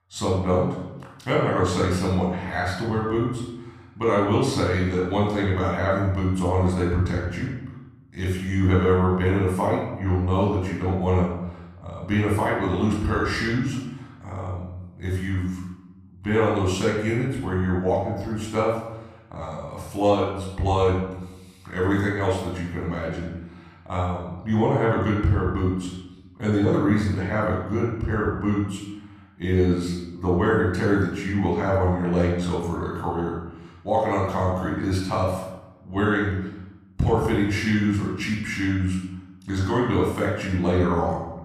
some don't. I'm not going to say someone has to wear boots, but I will say that one thing about having boots on is they protect you. If you have ever been in a fight, you'll know that you don't want to. Uh, be in a fight with a loose pair of shoes. Um, if you've been on those seg units where you're walking through stuff, uh, floods, blood, everything else that you can imagine, um, you want to have a good pair of boots. And the other reason to have a good pair of boots is the wear and tear that you will have on your legs over a career. Walking on concrete is tough, wearing poor fitting shoes or cheap shoes is going to affect you later on.